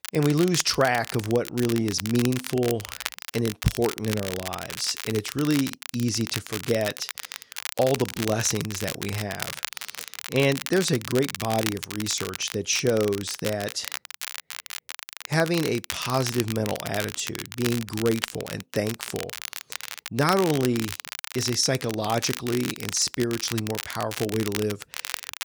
and we lose track of what really is meaningful and important in our lives. And it's really easy to forget. All the blessings that we have. And there's a great body of research that shows that having a positive mental attitude, being grateful and thankful, not only is a psychologically and spiritually more powerful way to live,